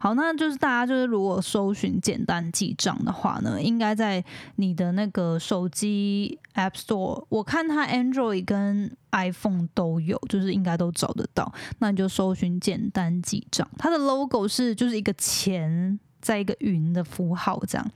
好，那就是大家就是如果搜寻简单记账的话呢，应该在你的那个手机 App Store，我看它 Android 跟 iPhone 都有，就是应该都找得到。那你就搜寻简单记账，它的 logo 是就是一个钱。在一个云的符号这样